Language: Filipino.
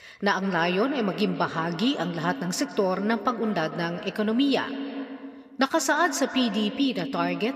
na ang layon ay maging bahagi ang lahat ng sektor ng pag-undad ng ekonomiya. Nakasaad sa PDP na target